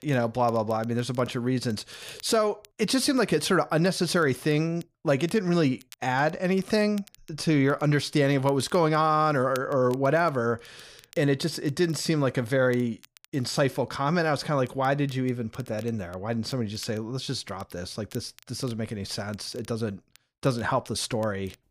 You know, blah blah blah. I mean, there's a bunch of reasons. So it just seemed like it's sort of unnecessary thing. Like it didn't really add anything to your understanding of what was going on or or, or whatever. And it just it didn't seem like a very insightful comment i was kind of like why did you even put that in there why didn't somebody just say well, let's just drop this like this this doesn't make any sense it doesn't doesn't help the story